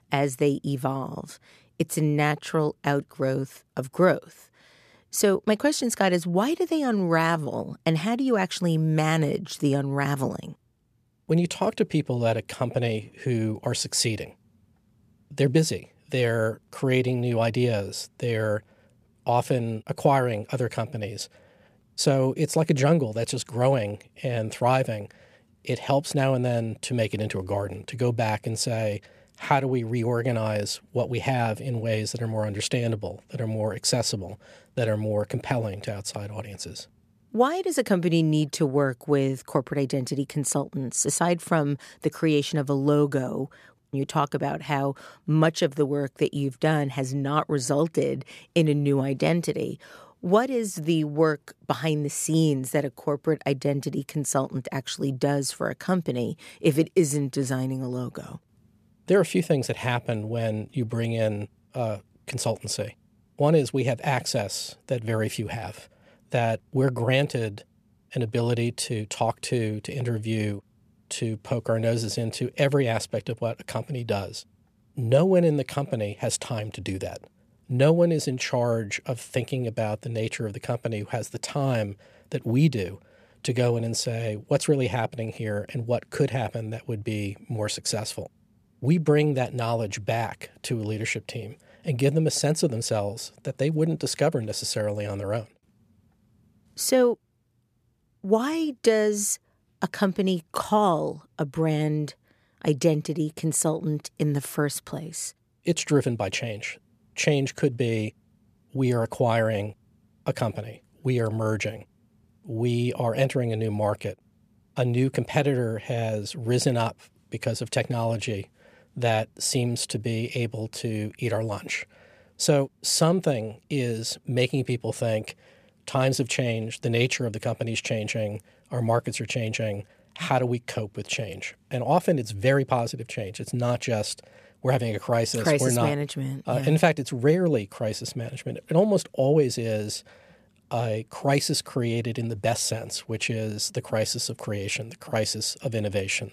as they evolve. It's a natural outgrowth of growth. So my question Scott is why do they unravel and how do you actually manage the unraveling? When you talk to people at a company who are succeeding, they're busy. They're creating new ideas, they're often acquiring other companies. So it's like a jungle that's just growing and thriving. It helps now and then to make it into a garden, to go back and say how do we reorganize what we have in ways that are more understandable, that are more accessible, that are more compelling to outside audiences? Why does a company need to work with corporate identity consultants aside from the creation of a logo? You talk about how much of the work that you've done has not resulted in a new identity. What is the work behind the scenes that a corporate identity consultant actually does for a company if it isn't designing a logo? There are a few things that happen when you bring in a consultancy. One is we have access that very few have, that we're granted an ability to talk to, to interview, to poke our noses into every aspect of what a company does. No one in the company has time to do that. No one is in charge of thinking about the nature of the company who has the time that we do to go in and say, what's really happening here and what could happen that would be more successful. We bring that knowledge back to a leadership team and give them a sense of themselves that they wouldn't discover necessarily on their own. So, why does a company call a brand identity consultant in the first place? It's driven by change. Change could be we are acquiring a company, we are merging, we are entering a new market, a new competitor has risen up because of technology. That seems to be able to eat our lunch. So, something is making people think times have changed, the nature of the company is changing, our markets are changing. How do we cope with change? And often it's very positive change. It's not just we're having a crisis. crisis we're not. management. Yeah. Uh, in fact, it's rarely crisis management. It almost always is a crisis created in the best sense, which is the crisis of creation, the crisis of innovation,